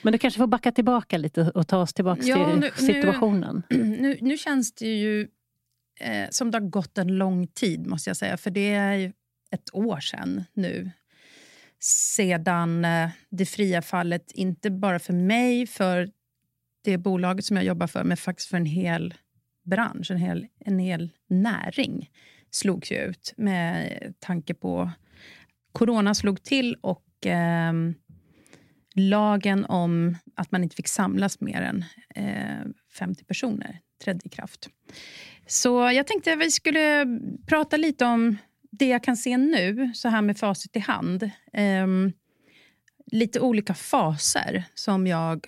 Men du kanske får backa tillbaka lite och ta oss tillbaka ja, till nu, situationen. Nu, nu känns det ju... Som det har gått en lång tid måste jag säga, för det är ju ett år sen nu. Sedan det fria fallet, inte bara för mig, för det bolaget som jag jobbar för, men faktiskt för en hel bransch, en hel, en hel näring. Slogs ju ut med tanke på att corona slog till. och... Eh, lagen om att man inte fick samlas mer än eh, 50 personer trädde i kraft. Så jag tänkte att vi skulle prata lite om det jag kan se nu, så här med facit i hand. Eh, lite olika faser som jag